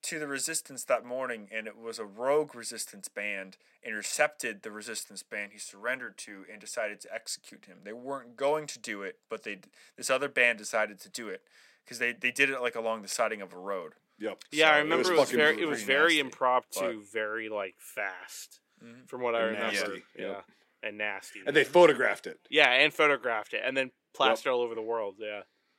to the resistance that morning and it was a rogue resistance band intercepted the resistance band he surrendered to and decided to execute him they weren't going to do it but they this other band decided to do it because they, they did it like along the siding of a road yep. so yeah i remember it was, it was, very, very, it was nasty, very impromptu but- very like fast Mm-hmm. From what I remember, you know, yeah, and nasty, man. and they photographed it. Yeah, and photographed it, and then plastered yep. all over the world.